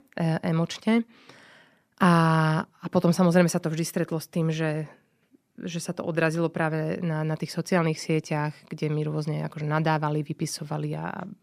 e, emočne. A, a potom samozrejme sa to vždy stretlo s tým, že že sa to odrazilo práve na, na tých sociálnych sieťach, kde mi rôzne akože nadávali, vypisovali a,